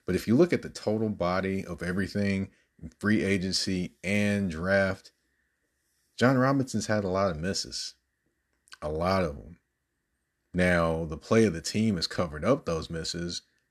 But if you look at the total body of everything, free agency and draft, John Robinson's had a lot of misses. A lot of them. Now, the play of the team has covered up those misses,